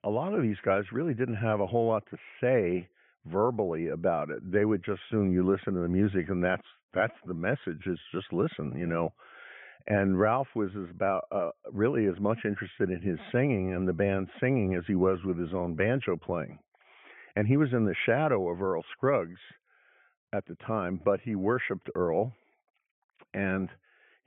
a lot of these guys really didn't have a whole lot to say verbally about it. They would just soon you listen to the music, and that's that's the message is just listen, you know. And Ralph was as about uh, really as much interested in his singing and the band singing as he was with his own banjo playing. And he was in the shadow of Earl Scruggs at the time, but he worshiped Earl and